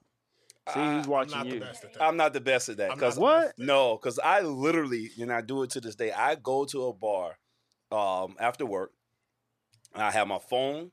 See he's watching I'm not you. The best at that. I'm not the best at that. I'm cause, not the what? Best at that. No, because I literally and you know, I do it to this day. I go to a bar um, after work, and I have my phone,